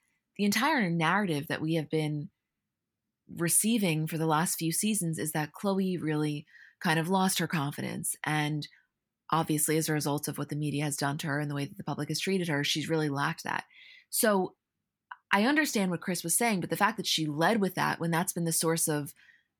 the entire narrative that we have been receiving for the last few seasons is that Chloe really kind of lost her confidence. And obviously, as a result of what the media has done to her and the way that the public has treated her, she's really lacked that. So I understand what Chris was saying, but the fact that she led with that, when that's been the source of